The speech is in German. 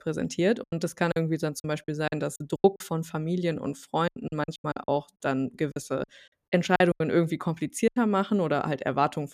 Und es kann irgendwie dann zum Beispiel sein, dass Druck von Familien und Freunden manchmal auch dann gewisse Entscheidungen irgendwie komplizierter machen oder halt Erwartungen